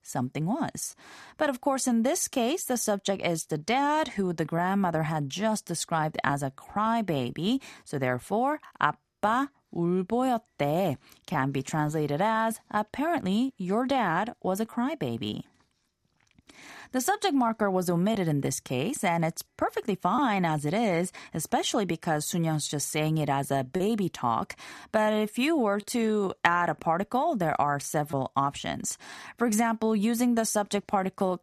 something was. But of course, in this case, the subject is the dad who the grandmother had just described as a crybaby. So therefore, appa ulboyotte can be translated as apparently your dad was a crybaby. The subject marker was omitted in this case, and it's perfectly fine as it is, especially because Sunyoung's just saying it as a baby talk. But if you were to add a particle, there are several options. For example, using the subject particle